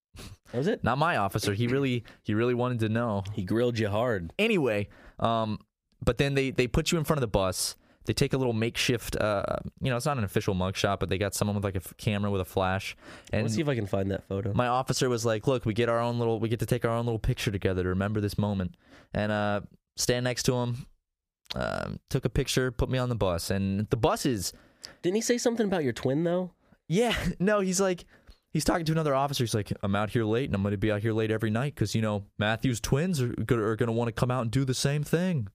was it not my officer he really he really wanted to know he grilled you hard anyway um, but then they, they put you in front of the bus they take a little makeshift uh, you know it's not an official mugshot but they got someone with like a f- camera with a flash and Let's see if i can find that photo my officer was like look we get our own little we get to take our own little picture together to remember this moment and uh, stand next to him uh, took a picture put me on the bus and the bus is didn't he say something about your twin though yeah no he's like he's talking to another officer he's like i'm out here late and i'm gonna be out here late every night because you know matthew's twins are gonna to want to come out and do the same thing